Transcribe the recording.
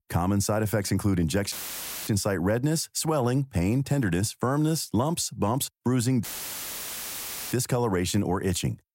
Common side effects include injection site redness, swelling, pain, tenderness, firmness, lumps, bumps, bruising, discoloration or itching.